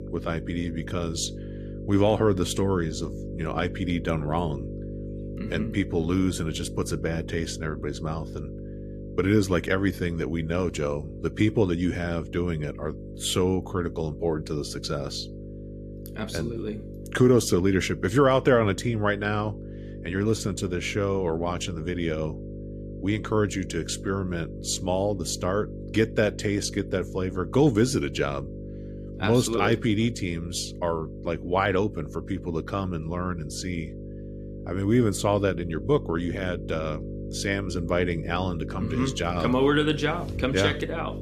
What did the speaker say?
with IPD because we've all heard the stories of you know IPD done wrong mm-hmm. and people lose and it just puts a bad taste in everybody's mouth and but it is like everything that we know Joe the people that you have doing it are so critical important to the success absolutely and kudos to the leadership if you're out there on a team right now and you're listening to this show or watching the video we encourage you to experiment small the start get that taste get that flavor go visit a job Absolutely. most ipd teams are like wide open for people to come and learn and see i mean we even saw that in your book where you had uh, sam's inviting alan to come mm-hmm. to his job come over to the job come yeah. check it out